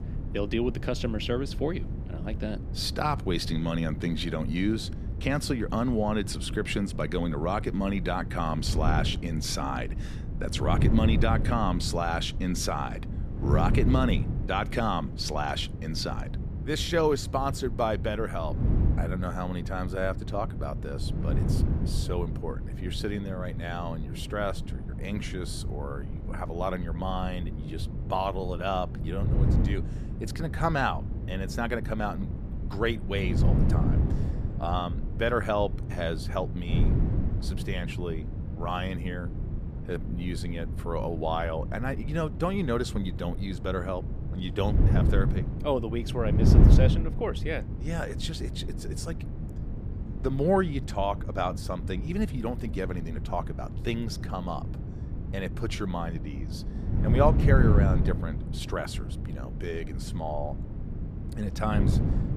They'll deal with the customer service for you. And I like that. Stop wasting money on things you don't use. Cancel your unwanted subscriptions by going to rocketmoney.com/inside. That's rocketmoney.com/inside. rocketmoney.com/inside. This show is sponsored by BetterHelp. I don't know how many times I have to talk about this, but it's so important. If you're sitting there right now and you're stressed or you're anxious or you have a lot on your mind and you just bottle it up and you don't know what to do, it's gonna come out and it's not gonna come out in great ways all the time. Um, BetterHelp has helped me substantially. Ryan here has been using it for a while. And I, you know, don't you notice when you don't use BetterHelp when you don't have therapy? Oh, the weeks where I miss a session? Of course, yeah. Yeah, it's just it's it's it's like the more you talk about something, even if you don't think you have anything to talk about, things come up and it puts your mind at ease. And we all carry around different stressors, you know, big and small. And at times